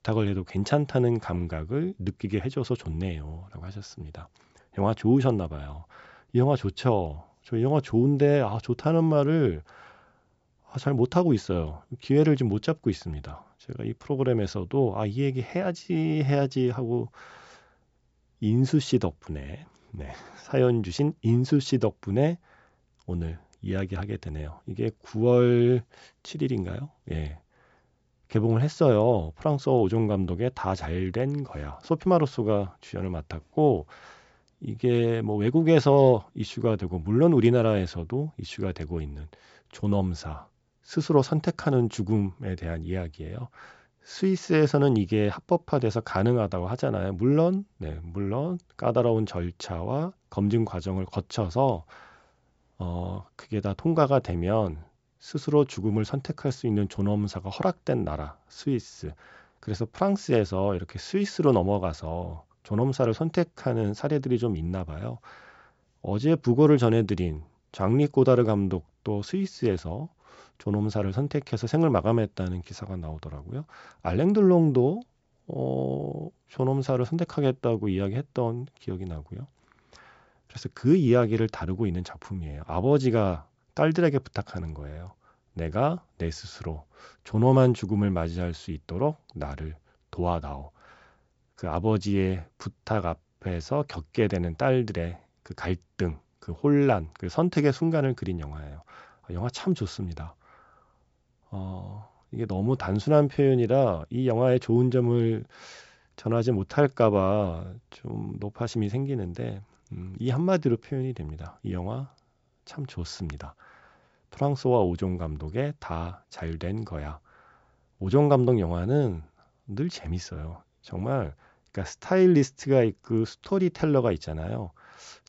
해도 괜찮다는 감각을 느끼게 해줘서 좋네요.라고 하셨습니다. 영화 좋으셨나 봐요. 이 영화 좋죠. 저 영화 좋은데 아 좋다는 말을 잘못 하고 있어요. 기회를 좀못 잡고 있습니다. 제가 이 프로그램에서도 아, 이 얘기 해야지 해야지 하고 인수 씨 덕분에 네. 사연 주신 인수 씨 덕분에 오늘 이야기하게 되네요. 이게 9월 7일인가요? 예. 개봉을 했어요. 프랑스 오종 감독의 다잘된 거야. 소피 마로스가 주연을 맡았고 이게 뭐 외국에서 이슈가 되고 물론 우리나라에서도 이슈가 되고 있는 존엄사 스스로 선택하는 죽음에 대한 이야기예요. 스위스에서는 이게 합법화돼서 가능하다고 하잖아요. 물론, 네, 물론 까다로운 절차와 검증 과정을 거쳐서 어, 그게 다 통과가 되면 스스로 죽음을 선택할 수 있는 존엄사가 허락된 나라, 스위스. 그래서 프랑스에서 이렇게 스위스로 넘어가서 존엄사를 선택하는 사례들이 좀 있나봐요. 어제 부고를 전해드린 장리 고다르 감독도 스위스에서. 존엄사를 선택해서 생을 마감했다는 기사가 나오더라고요. 알랭 들 롱도 어, 존엄사를 선택하겠다고 이야기했던 기억이 나고요. 그래서 그 이야기를 다루고 있는 작품이에요. 아버지가 딸들에게 부탁하는 거예요. 내가 내 스스로 존엄한 죽음을 맞이할 수 있도록 나를 도와다오. 그 아버지의 부탁 앞에서 겪게 되는 딸들의 그 갈등, 그 혼란, 그 선택의 순간을 그린 영화예요. 영화 참 좋습니다. 어 이게 너무 단순한 표현이라 이 영화의 좋은 점을 전하지 못할까봐 좀높아심이 생기는데 음, 이 한마디로 표현이 됩니다. 이 영화 참 좋습니다. 프랑스와 오종 감독의 다 잘된 거야. 오종 감독 영화는 늘 재밌어요. 정말 그러니까 스타일리스트가 있고 스토리텔러가 있잖아요.